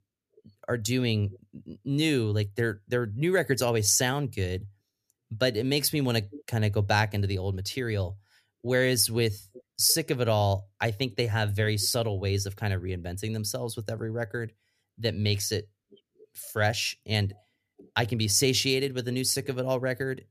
are doing new, like their their new records always sound good, but it makes me want to kind of go back into the old material whereas with Sick of it all I think they have very subtle ways of kind of reinventing themselves with every record that makes it fresh and I can be satiated with a new sick of it all record